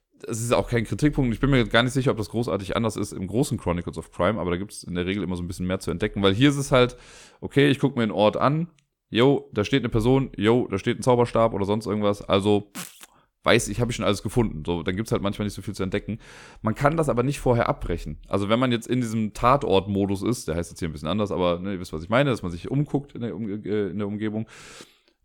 das ist auch kein Kritikpunkt, ich bin mir gar nicht sicher, ob das großartig anders ist im großen Chronicles of Crime, aber da gibt es in der Regel immer so ein bisschen mehr zu entdecken, weil hier ist es halt, okay, ich gucke mir einen Ort an, yo, da steht eine Person, yo, da steht ein Zauberstab oder sonst irgendwas, also weiß ich, habe ich schon alles gefunden, so, da gibt es halt manchmal nicht so viel zu entdecken. Man kann das aber nicht vorher abbrechen. Also wenn man jetzt in diesem Tatort-Modus ist, der heißt jetzt hier ein bisschen anders, aber ne, ihr wisst, was ich meine, dass man sich umguckt in der, Umge- in der Umgebung.